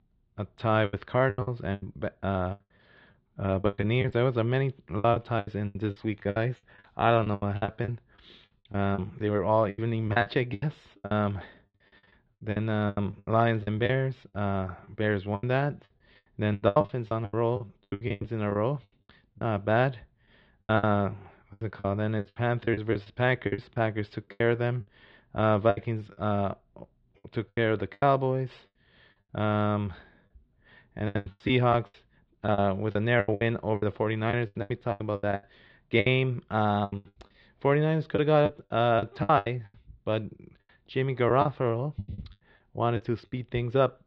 a tie with Cardinals and uh, uh, Buccaneers. There was a many, a lot of ties in this week, guys. I don't know what happened. Um, they were all evening match, I guess. Um then um, Lions and Bears. Uh, Bears won that. Then Dolphins on a roll, two games in a row. Not bad. Uh, what's it called? Then it's Panthers versus Packers. Packers took care of them. Uh, Vikings uh, took care of the Cowboys. Um, and then Seahawks uh, with a narrow win over the 49ers. Let me talk about that game. Um, 49ers could have got a, a tie, but. Jimmy Garofalo wanted to speed things up